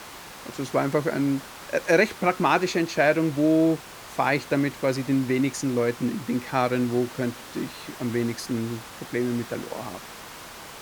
Also es war einfach eine, eine recht pragmatische Entscheidung, wo fahre ich damit quasi den wenigsten Leuten in den Karren, wo könnte ich am wenigsten Probleme mit der Lore haben.